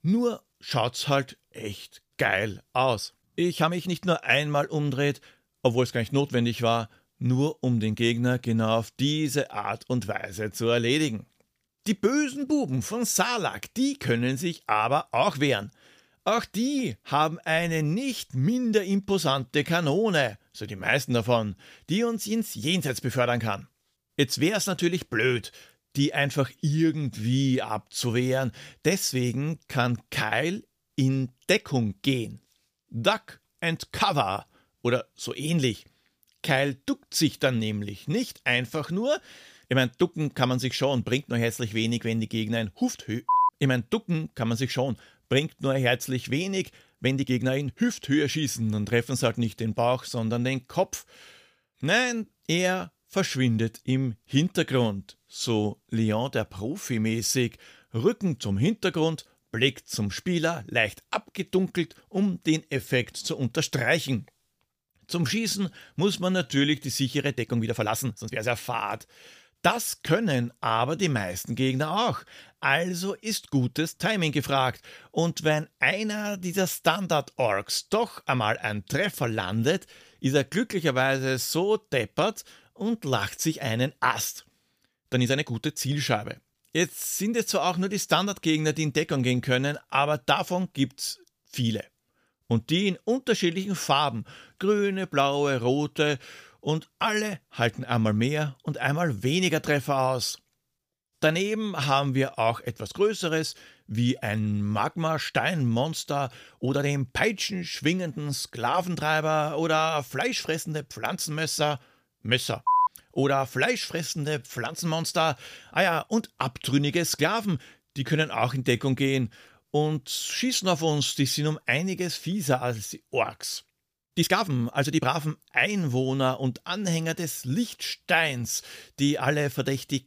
nur schaut's halt echt geil aus. Ich habe mich nicht nur einmal umdreht, obwohl es gar nicht notwendig war, nur um den Gegner genau auf diese Art und Weise zu erledigen. Die bösen Buben von Sarlak, die können sich aber auch wehren. Auch die haben eine nicht minder imposante Kanone, so die meisten davon, die uns ins Jenseits befördern kann. Jetzt wär's natürlich blöd. Die einfach irgendwie abzuwehren. Deswegen kann Keil in Deckung gehen. Duck and Cover oder so ähnlich. Keil duckt sich dann nämlich nicht einfach nur. Im ich mein, Ducken kann man sich schon, bringt nur herzlich wenig, wenn die Gegner in Hufthöhe. Im ich mein, Ducken kann man sich schon, bringt nur herzlich wenig, wenn die Gegner in Hüfthöhe schießen und treffen sie halt nicht den Bauch, sondern den Kopf. Nein, er verschwindet im Hintergrund. So Leon der Profimäßig, Rücken zum Hintergrund, Blick zum Spieler, leicht abgedunkelt, um den Effekt zu unterstreichen. Zum Schießen muss man natürlich die sichere Deckung wieder verlassen, sonst wäre es ja fad. Das können aber die meisten Gegner auch. Also ist gutes Timing gefragt. Und wenn einer dieser Standard Orks doch einmal ein Treffer landet, ist er glücklicherweise so deppert und lacht sich einen Ast. Dann ist eine gute Zielscheibe. Jetzt sind es zwar auch nur die Standardgegner, die in Deckung gehen können, aber davon gibt's viele. Und die in unterschiedlichen Farben: grüne, blaue, rote und alle halten einmal mehr und einmal weniger Treffer aus. Daneben haben wir auch etwas Größeres wie ein Magma-Steinmonster oder den peitschenschwingenden Sklaventreiber oder fleischfressende Pflanzenmesser, Messer. Oder fleischfressende Pflanzenmonster, ah ja, und abtrünnige Sklaven, die können auch in Deckung gehen und schießen auf uns, die sind um einiges fieser als die Orks. Die Sklaven, also die braven Einwohner und Anhänger des Lichtsteins, die alle verdächtig